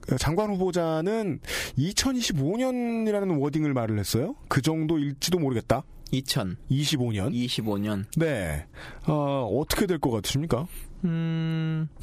장관 후보자는 2025년이라는 워딩을 말을 했어요. 그 정도일지도 모르겠다. 2025년? 25년? 네. 어, 어떻게 될것 같으십니까? 음,